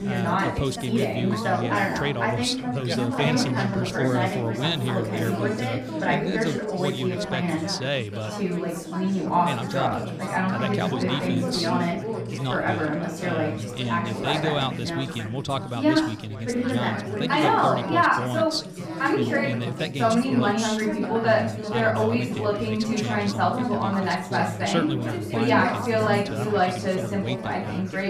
um, or post game interview is you know he'd trade all those those yeah. uh, fantasy numbers for a uh, for a win here and there. But uh, and that's what you would expect him to say. But man, I'm telling you, uh, that Cowboys defense is not good. Um, and if they go out this weekend, and we'll talk about this weekend against the Giants, but if they give up 30 plus points. And in, in if that game's close, um, I don't know. I think they have to make some changes on at the defensive coordinator. Certainly, whenever the bye week is going into it, I don't know if you can afford to wait that long.